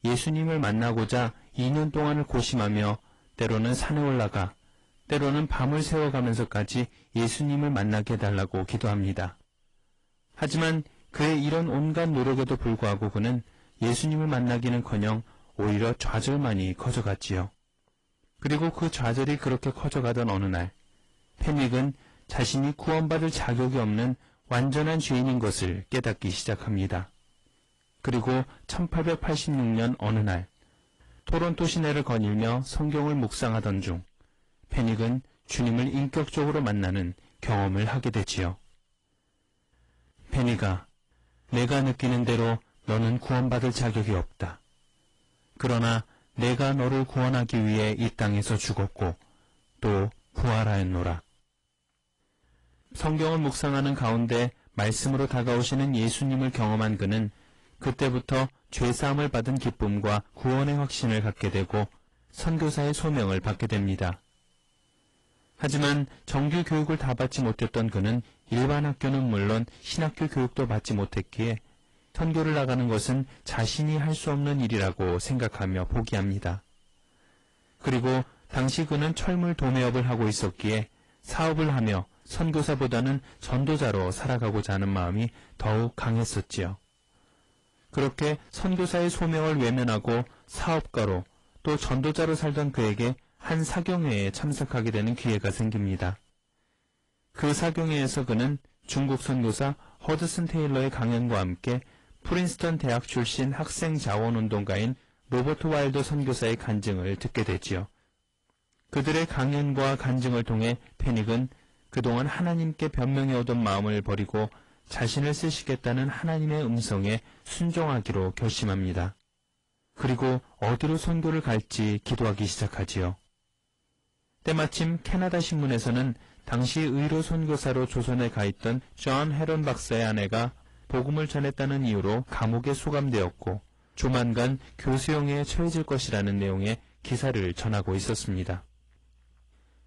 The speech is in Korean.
예수님을 만나고자 2년 동안을 고심하며 때로는 산에 올라가 때로는 밤을 새워가면서까지 예수님을 만나게 해달라고 기도합니다. 하지만 그의 이런 온갖 노력에도 불구하고 그는 예수님을 만나기는커녕 오히려 좌절만이 커져갔지요. 그리고 그 좌절이 그렇게 커져가던 어느 날 펜윅은 자신이 구원받을 자격이 없는 완전한 죄인인 것을 깨닫기 시작합니다. 그리고 1886년 어느 날 토론토 시내를 거닐며 성경을 묵상하던 중 펜윅은 주님을 인격적으로 만나는 경험을 하게 되지요. 펜닉아 내가 느끼는 대로 너는 구원받을 자격이 없다. 그러나 내가 너를 구원하기 위해 이 땅에서 죽었고 또 부활하였노라. 성경을 묵상하는 가운데 말씀으로 다가오시는 예수님을 경험한 그는 그때부터 죄 사함을 받은 기쁨과 구원의 확신을 갖게 되고 선교사의 소명을 받게 됩니다. 하지만 정규 교육을 다 받지 못했던 그는 일반 학교는 물론 신학교 교육도 받지 못했기에 선교를 나가는 것은 자신이 할수 없는 일이라고 생각하며 포기합니다. 그리고 당시 그는 철물 도매업을 하고 있었기에 사업을 하며 선교사보다는 전도자로 살아가고자 하는 마음이 더욱 강했었지요. 그렇게 선교사의 소명을 외면하고 사업가로 또 전도자로 살던 그에게 한 사경회에 참석하게 되는 기회가 생깁니다. 그 사경회에서 그는 중국 선교사 허드슨 테일러의 강연과 함께 프린스턴 대학 출신 학생 자원운동가인 로버트 와일드 선교사의 간증을 듣게 되지요. 그들의 강연과 간증을 통해 페닉은 그동안 하나님께 변명해 오던 마음을 버리고 자신을 쓰시겠다는 하나님의 음성에 순종하기로 결심합니다. 그리고 어디로 선교를 갈지 기도하기 시작하지요. 때마침 캐나다 신문에서는 당시 의료 선교사로 조선에 가 있던 존 헤론 박사의 아내가 복음을 전했다는 이유로 감옥에 수감되었고 조만간 교수형에 처해질 것이라는 내용의 기사를 전하고 있었습니다.